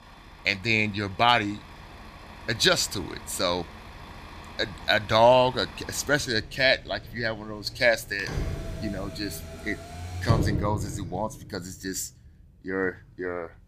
and then your body adjusts to it. So a, a dog, a, especially a cat, like if you have one of those cats that you know just it comes and goes as he wants because it's just your your